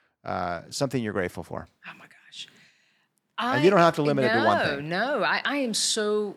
uh, something you're grateful for. Oh, my gosh. And I, you don't have to limit no, it to one thing. No, no, I, I am so